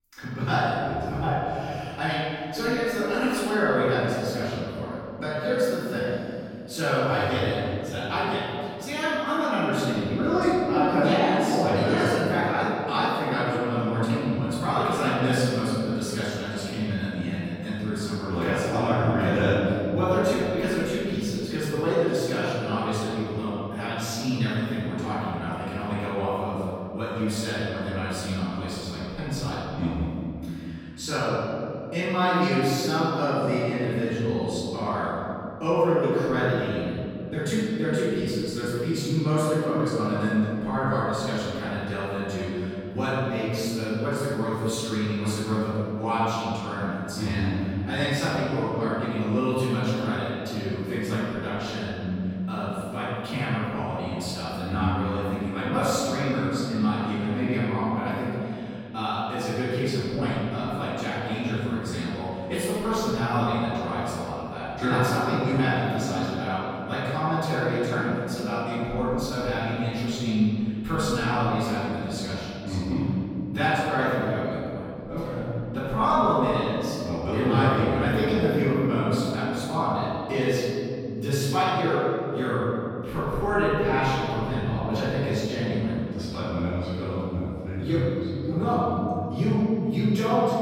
But, he gets it. but I mean, so here's the, and I swear we had this discussion before, but, but here's the thing. So I get it, Zach. I get it. See, I'm I'm an understanding really? person. Really? Okay. Yes. I like this. Yes. In fact, I I think I was one of the more tame ones. Probably because I missed most of the discussion. I just came in at the end and, and threw some You're because like, I'm not going to read that. Well, they're two because they're two pieces. Because the way the discussion and obviously people don't haven't seen everything we're talking about, they can only go off of what you said and what they might have seen on places like Pennside. Mm-hmm. So, in my view, some of the individuals are overly crediting there are two they're two pieces there's the piece you mostly focused on and then part of our discussion kind of delved into what makes the what's the growth of streaming what's the growth of watching tournaments mm-hmm. and i think some people are giving a little too much credit to things like production of like camera quality and stuff and mm-hmm. not really thinking like most streamers in my view and maybe i'm wrong but i think uh, is a good case in point of like Jack Danger, for example. It's the personality that drives a lot of that. And that's something you have emphasized about, like commentary at tournaments about the importance of having interesting personalities having the discussions. Mm-hmm. That's where I think you have a good point. Okay. The problem is, well, build in my view, and, and I think in the view of most that responded, is despite your, your, purported passion for pinball, which I think is genuine. Despite my nose cut off my face. Or was no, off my- you you don't